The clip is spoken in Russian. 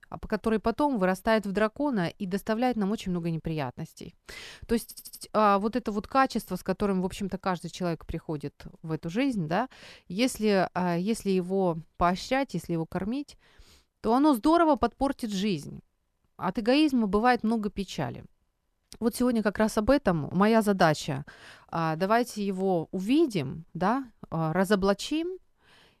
который потом вырастает в дракона и доставляет нам очень много неприятностей. То есть а, вот это вот качество, с которым, в общем-то, каждый человек приходит в эту жизнь, да, если, а, если его поощрять, если его кормить, то оно здорово подпортит жизнь. От эгоизма бывает много печали. Вот сегодня как раз об этом моя задача. А, давайте его увидим, да, а, разоблачим